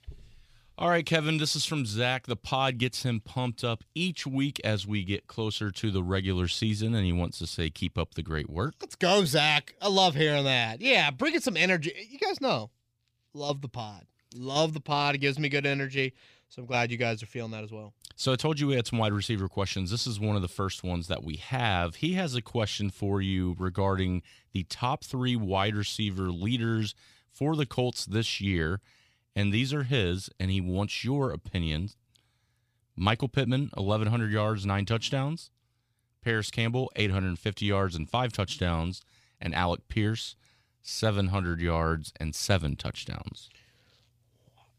all right, Kevin, this is from Zach. The pod gets him pumped up each week as we get closer to the regular season, and he wants to say, Keep up the great work. Let's go, Zach. I love hearing that. Yeah, bring it some energy. You guys know, love the pod. Love the pod. It gives me good energy. So I'm glad you guys are feeling that as well. So I told you we had some wide receiver questions. This is one of the first ones that we have. He has a question for you regarding the top three wide receiver leaders for the Colts this year and these are his and he wants your opinions. michael pittman 1100 yards nine touchdowns paris campbell 850 yards and five touchdowns and alec pierce 700 yards and seven touchdowns